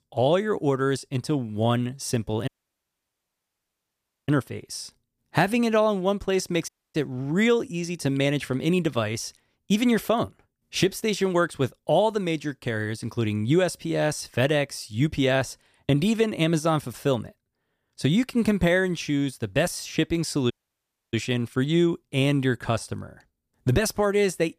all your orders into one simple interface. Having it all in one place makes it real easy to manage from any device, even your phone. ShipStation works with all the major carriers, including USPS, FedEx, UPS, and even Amazon Fulfillment. So you can compare and choose the best shipping solution for you and your customer. The best part is, they